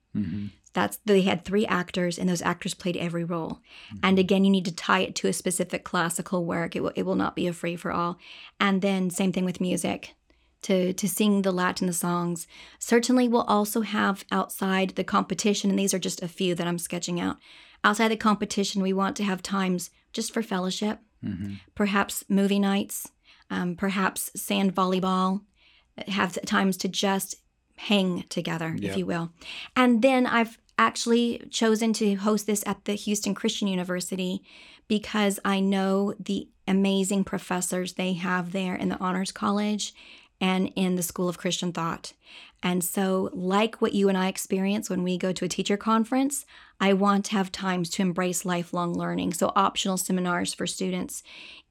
that's they had three actors and those actors played every role mm-hmm. and again you need to tie it to a specific classical work it, w- it will not be a free-for-all and then same thing with music to to sing the latin the songs certainly we'll also have outside the competition and these are just a few that i'm sketching out Outside the competition, we want to have times just for fellowship, mm-hmm. perhaps movie nights, um, perhaps sand volleyball, have times to just hang together, yeah. if you will. And then I've actually chosen to host this at the Houston Christian University because I know the amazing professors they have there in the Honors College. And in the School of Christian Thought. And so, like what you and I experience when we go to a teacher conference, I want to have times to embrace lifelong learning. So, optional seminars for students